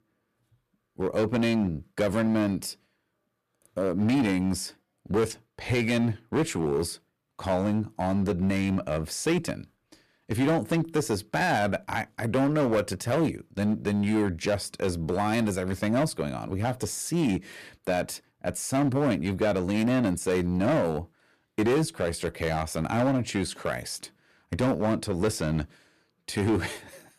we're opening government uh, meetings with pagan rituals calling on the name of Satan. If you don't think this is bad, I, I don't know what to tell you, then then you're just as blind as everything else going on. We have to see that at some point you've got to lean in and say no, it is Christ or chaos, and I want to choose Christ. I don't want to listen to